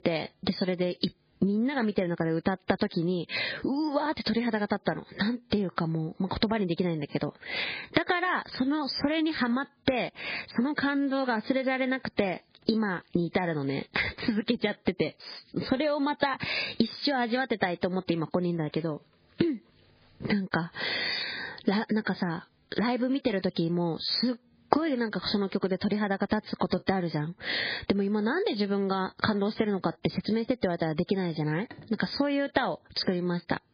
てでそれでいっぱいみんなが何て,ーーて,ていうかもう、まあ、言葉にできないんだけどだからそのそれにハマってその感動が忘れられなくて今に至るのね 続けちゃっててそれをまた一生味わってたいと思って今5人だけど なんかな,なんかさライブ見てる時もすっごいすごいなんかその曲で鳥肌が立つことってあるじゃんでも今何で自分が感動してるのかって説明してって言われたらできないじゃないなんかそういう歌を作りました